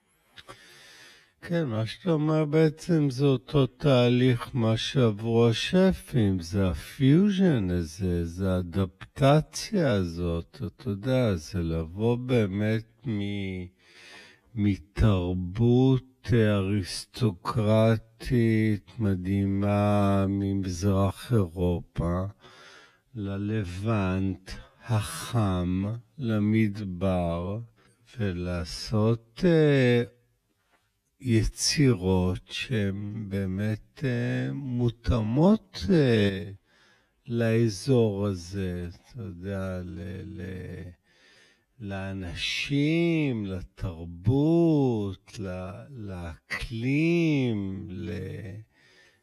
כן, מה שאתה אומר בעצם זה אותו תהליך מה שעברו השפים, זה הפיוז'ן הזה, זה האדפטציה הזאת, אתה יודע, זה לבוא באמת מ- מתרבות אריסטוקרטית מדהימה ממזרח אירופה, ללבנט, החם, למדבר, ולעשות... יצירות שהן באמת מותאמות לאזור הזה, אתה יודע, לאנשים, לתרבות, לאקלים,